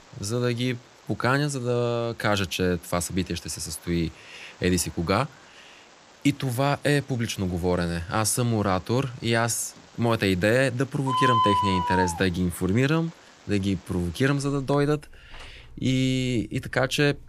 за да ги Поканя, за да кажа, че това събитие ще се състои еди си кога, и това е публично говорене. Аз съм оратор и аз, моята идея е да провокирам техния интерес, да ги информирам, да ги провокирам, за да дойдат. И, и така че